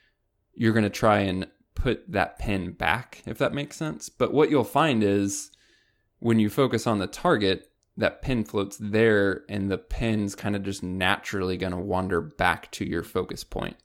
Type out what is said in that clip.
you're going to try and put that pin back if that makes sense but what you'll find is when you focus on the target that pin floats there and the pins kind of just naturally going to wander back to your focus point